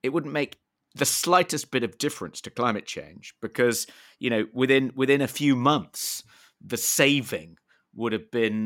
it wouldn't make the slightest bit of difference to climate change because you know within within a few months the saving would have been